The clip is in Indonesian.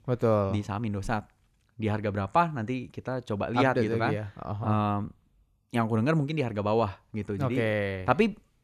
Betul. di saham Indosat. Di harga berapa nanti kita coba lihat Update gitu kan? Ya. Uh-huh. Uh, yang aku dengar mungkin di harga bawah gitu. Jadi, okay. tapi